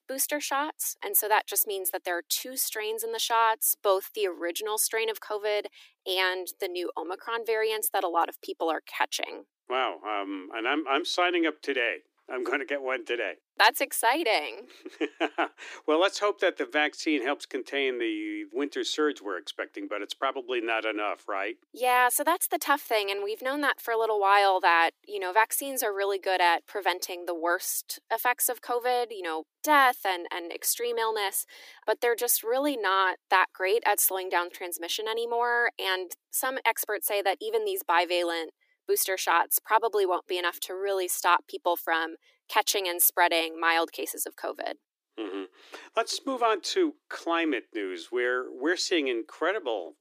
booster shots. And so that just means that there are two strains in the shots, both the original strain of COVID and the new Omicron variants that a lot of people are catching. Wow. Um, and I'm, I'm signing up today. I'm going to get one today. That's exciting. well, let's hope that the vaccine helps contain the winter surge we're expecting, but it's probably not enough, right? Yeah, so that's the tough thing and we've known that for a little while that, you know, vaccines are really good at preventing the worst effects of COVID, you know, death and and extreme illness, but they're just really not that great at slowing down transmission anymore, and some experts say that even these bivalent Booster shots probably won't be enough to really stop people from catching and spreading mild cases of COVID. Mm-hmm. Let's move on to climate news where we're seeing incredible